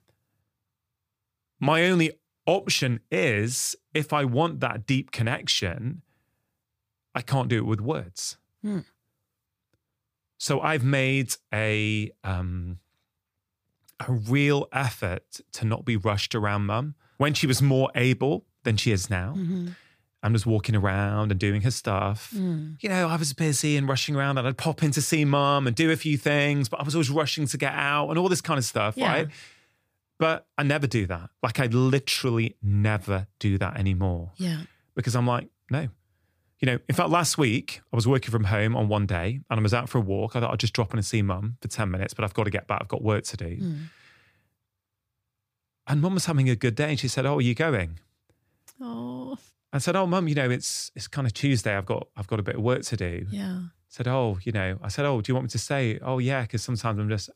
My only option is if I want that deep connection, I can't do it with words. Mm. So I've made a um, a real effort to not be rushed around, Mum, when she was more able than she is now. Mm-hmm. And was walking around and doing her stuff. Mm. You know, I was busy and rushing around and I'd pop in to see Mum and do a few things, but I was always rushing to get out and all this kind of stuff, yeah. right? But I never do that. Like I literally never do that anymore. Yeah. Because I'm like, no. You know, in fact, last week I was working from home on one day and I was out for a walk. I thought I'd just drop in and see Mum for 10 minutes, but I've got to get back. I've got work to do. Mm. And Mum was having a good day, and she said, Oh, are you going? Oh and said, oh mum, you know, it's it's kind of Tuesday. I've got I've got a bit of work to do. Yeah. Said, oh, you know, I said, Oh, do you want me to stay? Oh yeah, because sometimes I'm just